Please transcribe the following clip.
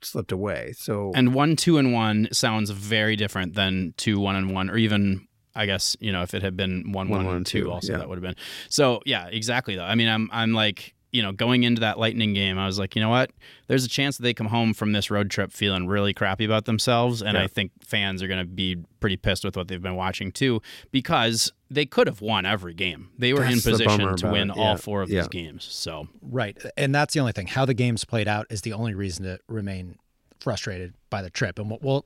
slipped away. So And one, two and one sounds very different than two, one and one, or even I guess, you know, if it had been one, one, one, and one, two also yeah. that would have been. So yeah, exactly though. I mean I'm I'm like you know going into that lightning game i was like you know what there's a chance that they come home from this road trip feeling really crappy about themselves and yeah. i think fans are going to be pretty pissed with what they've been watching too because they could have won every game they were that's in position bummer, to win man. all yeah. four of yeah. these games so right and that's the only thing how the games played out is the only reason to remain frustrated by the trip, and we'll, we'll